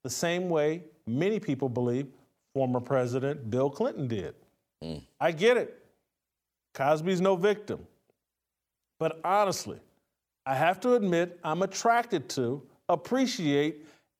the same way many people believe former President Bill Clinton did. I get it. Cosby's no victim. But honestly, I have to admit I'm attracted to, appreciate,